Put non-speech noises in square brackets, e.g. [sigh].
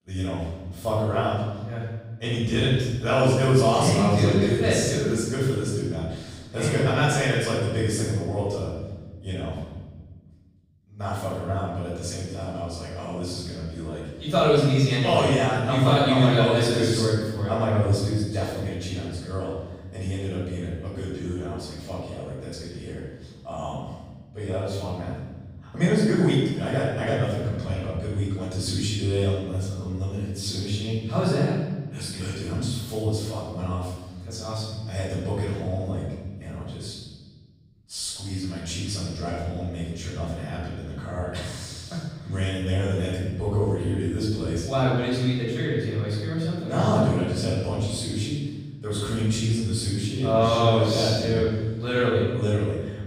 you know, fuck around. Yeah, and he didn't. That was it. Was awesome. Dang, I was dude. like, good dude, for this, that dude. This, this good for this dude, man. That's man. good. I'm not saying it's like the biggest thing in the world to, you know, not fuck around, but at the same time, I was like, oh, this is gonna be like. You thought it was an easy ending. Oh right? yeah, i thought like, you I'm like, the oh, end of the story before I'm like, oh, this dude's definitely gonna cheat on his girl, and he ended up being a, a good dude, and I was like, fuck yeah, like that's good to hear. Um. But yeah, it was fun, man. I mean, it was a good week, dude. I got I got nothing to complain about. Good week. Went to sushi today, unless unlimited sushi. How is that? It was that? That's good, dude. I'm just full as fuck. Went off. That's awesome. I had to book at home, like, you know, just squeezing my cheeks on the drive home, making sure nothing happened in the car. [laughs] Ran in there, then had to book over here to this place. Why? What did you eat that trigger? Did you have ice cream or something? No, or? dude, I just had a bunch of sushi. There was cream cheese in the sushi and oh, shit like shoot. that, dude. Literally. Literally.